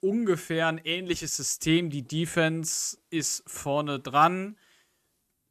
Ungefähr ein ähnliches System. Die Defense ist vorne dran, äh,